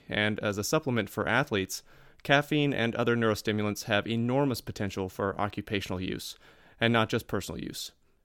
and as a supplement for athletes, caffeine and other neurostimulants have enormous potential for occupational use and not just personal use.